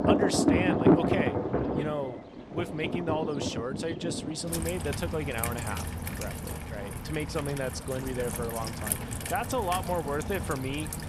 understand like okay you know with making all those shorts I just recently made, that took like an hour and a half, roughly, right? To make something that's going to be there for a long time. That's a lot more worth it for me